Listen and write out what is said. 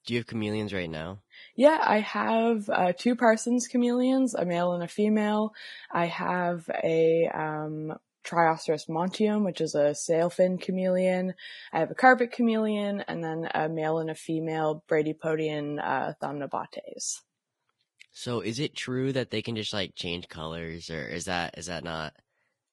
Do you have chameleons right now? Yeah, I have uh, two Parsons chameleons a male and a female. I have a. Um, Triostrus montium, which is a sailfin chameleon. I have a carpet chameleon and then a male and a female bradypodian uh Thomnobates. So, is it true that they can just like change colors or is that is that not?